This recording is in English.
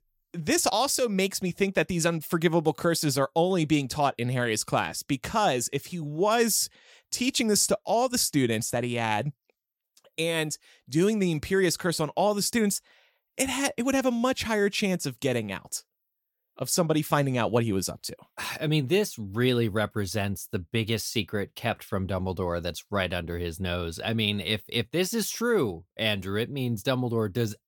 this also makes me think that these unforgivable curses are only being taught in Harry's class because if he was teaching this to all the students that he had and doing the imperious curse on all the students, it, had, it would have a much higher chance of getting out of somebody finding out what he was up to i mean this really represents the biggest secret kept from dumbledore that's right under his nose i mean if if this is true andrew it means dumbledore does